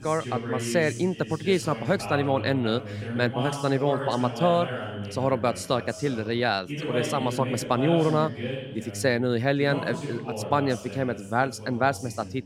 att man ser inte portugiserna på högsta nivån ännu. Men på högsta nivån på amatör så har de börjat stöka till det rejält. Och det är samma sak med spanjorerna. Vi fick se nu i helgen att Spanien fick hem ett världs-, en